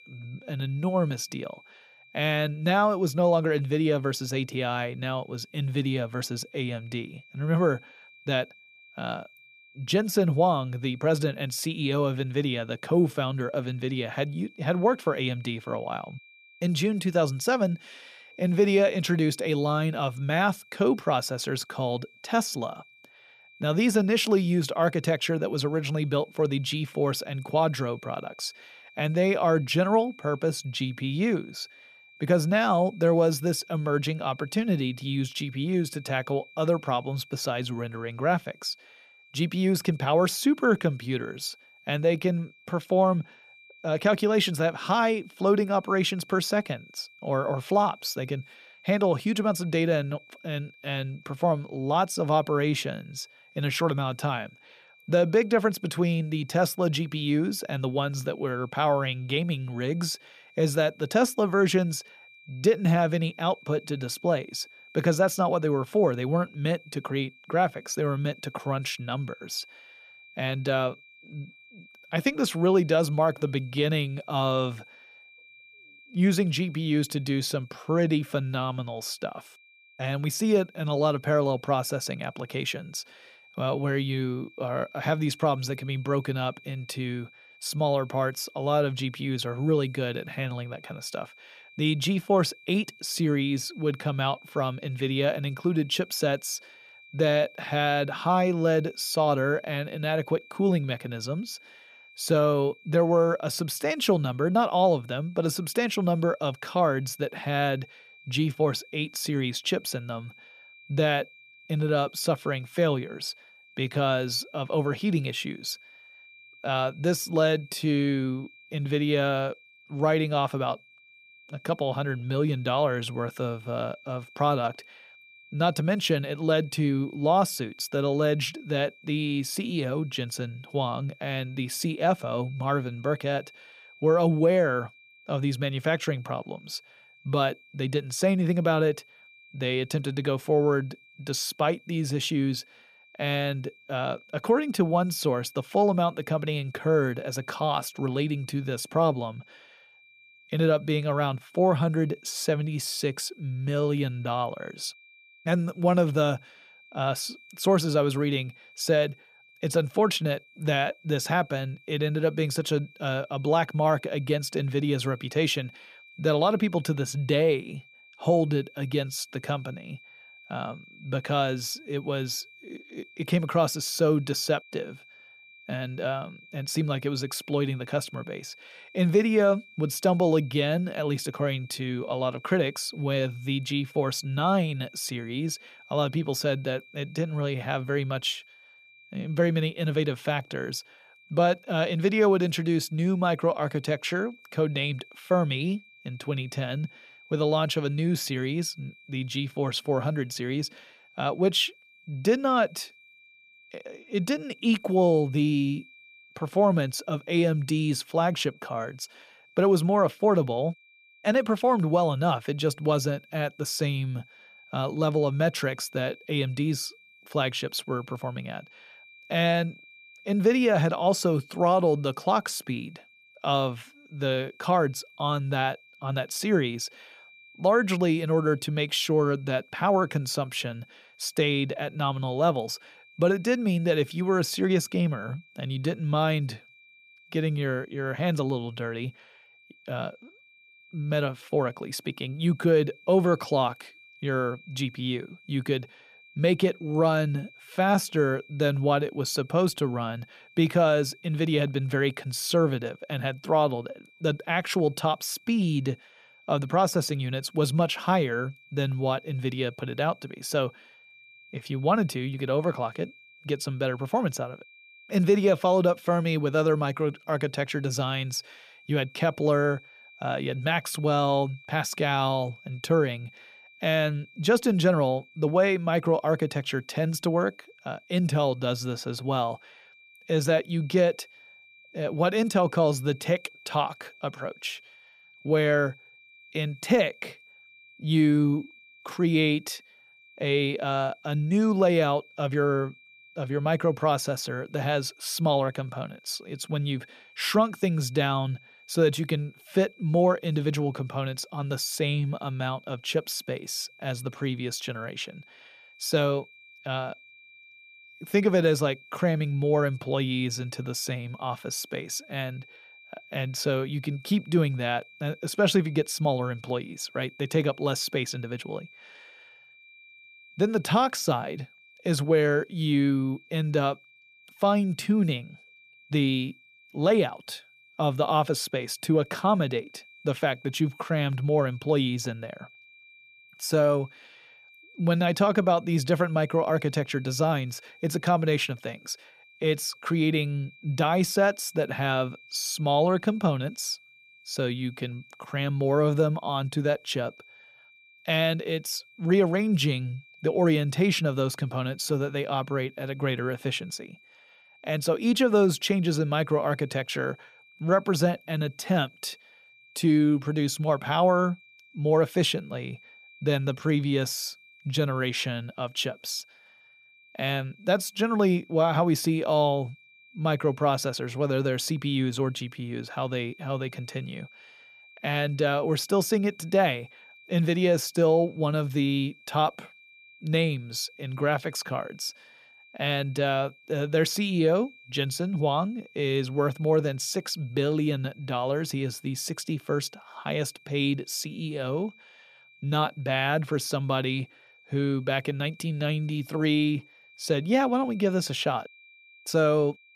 an enormous deal. And now it was no longer NVIDIA versus ATI. Now it was NVIDIA versus AMD. And remember that uh, Jensen Huang, the president and CEO of NVIDIA, the co founder of NVIDIA, had, had worked for AMD for a while. In June 2007, NVIDIA introduced a line of math coprocessors called Tesla. Now, these initially used architecture that was originally built for the GeForce and Quadro products, and they are general purpose GPUs, because now there was this emerging opportunity to use GPUs to tackle other problems besides rendering graphics. GPUs can power supercomputers, and they can perform uh, calculations that have high floating operations per second or or flops. They can handle huge amounts of data and, and, and perform lots of operations in a short amount of time. The big difference between the Tesla GPUs and the ones that were powering gaming rigs is that the Tesla versions didn't have any output to displays because that's not what they were for. They weren't meant to create graphics, they were meant to crunch numbers. And uh, I think this really does mark the beginning of using GPUs to do some pretty phenomenal stuff. And we see it in a lot of parallel processing applications well, where you are, have these problems that can be broken up into smaller parts. A lot of GPUs are really good at handling that kind of stuff. The GeForce 8 series would come out from NVIDIA and included chipsets. That had high lead solder and inadequate cooling mechanisms. So there were a substantial number—not all of them—but a substantial number of cards that had GeForce 8 series chips in them that ended up suffering failures because of overheating issues. Uh, this led to NVIDIA writing off about a couple hundred million dollars worth of uh, of product. Not to mention, it led to lawsuits that alleged that the CEO, Jensen Huang, and the CFO, Marvin Burkett, were aware of these manufacturing problems. But they didn't say anything about it. They attempted to go forward despite these issues. And uh, according to one source, the full amount the company incurred as a cost relating to this problem ended up being around $476 million and one of the uh, sources i was reading said it's unfortunate that this happened it ended up being such a, a black mark against nvidia's reputation that a lot of people to this day hold it against the company um, because it was it came across as so deceptive and it um, and seemed like it was exploiting the customer base. NVIDIA would stumble again, at least according to a lot of critics, with the GeForce 9 series. A lot of people said that it didn't really have very much, very many innovative factors. But uh, NVIDIA would introduce new microarchitecture, codenamed Fermi, in 2010 with the launch of a new series, the GeForce 400 series, uh, which did not it didn't equal the performance of AMD's flagship cards but it was more affordable and it performed well enough it just wasn't at the same uh, level of metrics that AMD's flagships were performing at and Nvidia had also throttled the clock speed of the cards on that on that series largely in order to make sure that power consumption stayed at nominal levels but it did mean that if you were a serious gamer and you didn't mind getting your, your hands a little dirty, uh, metaphorically speaking, you could overclock your GPU. You could make it run faster than what it was supposed to run because NVIDIA had been very conservative and had throttled it. The actual top speed of the processing units was much higher than what NVIDIA put it out to be. So if you wanted to, you could overclock it, get some better performance out of it. NVIDIA followed up Fermi with other microarchitecture designs. You had Kepler, uh, you had Maxwell, Pascal, and Turing. And just in general, the way microarchitecture tends to work, uh, Intel does this as well, is that you get what Intel calls the tick tock approach, where in tick, you create a uh, a new layout of your of your microprocessor that has smaller components. It's when you've shrunk things down so that you can fit more individual components on the same amount of chip space as the previous generation. So uh, think of it as like cramming more employees into the same office space, and and so you can keep doing that. Especially if you get smaller employees, right? They take up less space individually then the talk side is where you end up fine tuning the layout of the office space to accommodate the fact that you've crammed more employees in there so when i talk about these different microarchitecture designs it's a combination of things it's creating die sets that have smaller components so you can cram more of them onto that chip and it's rearranging the orientation of those components so that they operate at a greater efficiency, and so each of those changes in microarchitecture represent an attempt to produce more power, more efficiently than the previous generation of chips, and that's generally how we see all microprocessors, whether they're CPUs or GPUs, how they how they continue, and uh, we're still seeing it today. Nvidia is still one of the top Names in graphics cards. And uh, uh, their CEO, Jensen Huang, is worth more than $6 billion. He is the 61st highest paid CEO. Not bad for somebody who back in 1993 said, Yeah, why don't we give this a shot? So,